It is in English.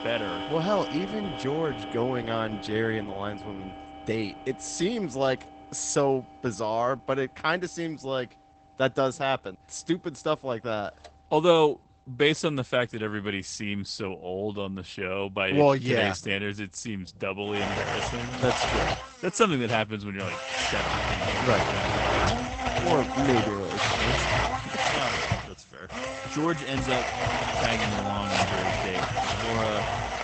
better. Well, hell, even George going on Jerry and the lineswoman date—it seems like so bizarre, but it kind of seems like that does happen. Stupid stuff like that. Although, based on the fact that everybody seems so old on the show by well, today's yeah. standards, it seems doubly embarrassing. That's true. That's something that happens when you're like seventeen. Right. Right. Or maybe early 20s. well, yeah, that's fair. George ends up tagging along on Jerry's date with Laura,